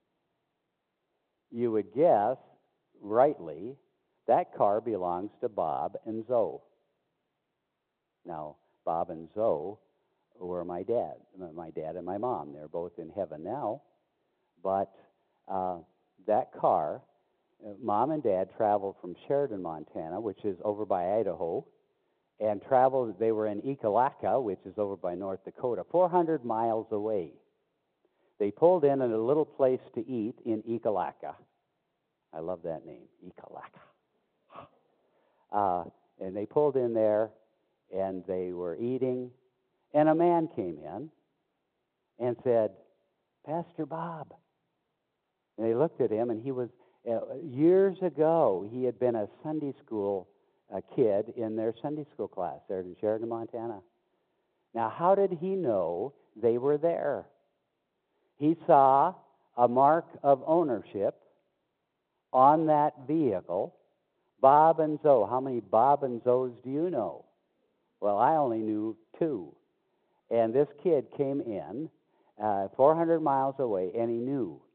You would guess, rightly, that car belongs to Bob and Zoe. Now, Bob and Zoe were my dad, my dad and my mom. They're both in heaven now. But uh, that car, mom and dad traveled from Sheridan, Montana, which is over by Idaho and traveled they were in ikalaka which is over by north dakota 400 miles away they pulled in at a little place to eat in Ekalaka. i love that name ikalaka uh, and they pulled in there and they were eating and a man came in and said pastor bob and they looked at him and he was uh, years ago he had been a sunday school a kid in their Sunday school class there in Sheridan, Montana. Now, how did he know they were there? He saw a mark of ownership on that vehicle. Bob and Zoe. How many Bob and Zoe's do you know? Well, I only knew two. And this kid came in uh, 400 miles away and he knew